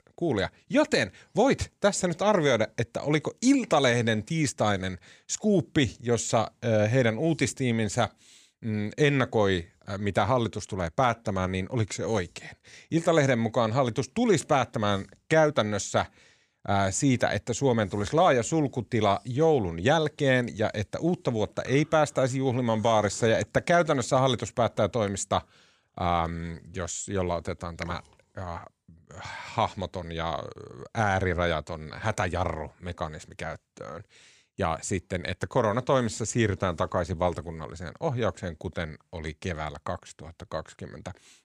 kuulija. Joten voit tässä nyt arvioida, että oliko Iltalehden tiistainen skuuppi, jossa äh, heidän uutistiiminsä ennakoi, mitä hallitus tulee päättämään, niin oliko se oikein? Iltalehden mukaan hallitus tulisi päättämään käytännössä siitä, että Suomen tulisi laaja sulkutila joulun jälkeen ja että uutta vuotta ei päästäisi juhliman baarissa ja että käytännössä hallitus päättää toimista, jos jolla otetaan tämä hahmoton ja äärirajaton hätäjarrumekanismi mekanismi käyttöön ja sitten, että koronatoimissa siirrytään takaisin valtakunnalliseen ohjaukseen, kuten oli keväällä 2020.